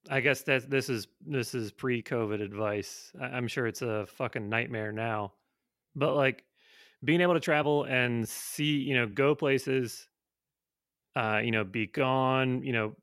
I guess that this is this is pre COVID advice. I'm sure it's a fucking nightmare now, but like being able to travel and see you know go places uh you know be gone you know